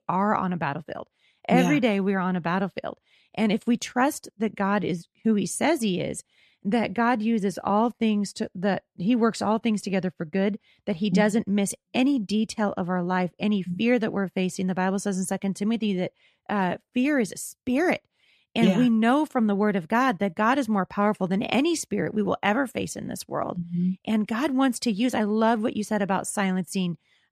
are on a battlefield every yeah. day we are on a battlefield and if we trust that god is who he says he is that god uses all things to that he works all things together for good that he doesn't miss any detail of our life any fear that we're facing the bible says in second timothy that uh fear is a spirit and yeah. we know from the word of god that god is more powerful than any spirit we will ever face in this world mm-hmm. and god wants to use i love what you said about silencing